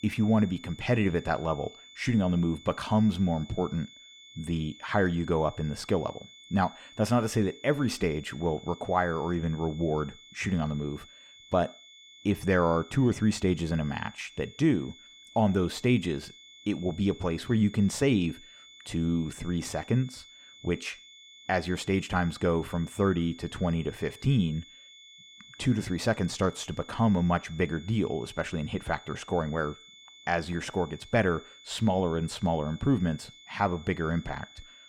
if you want to be competitive at that level, shooting on the move becomes more important the higher you go up in the skill level. Now, that's not to say that every stage will require or even reward shooting on the move, but if there are two or three stages in a match that do, on those stages it will be a place where you can save 2-3 seconds, which as your stage times go from 30 to 20 to 15, 2 to 3 seconds starts to become a much bigger deal, especially in hit factor scoring where as your score gets better, smaller and smaller improvements have a bigger impact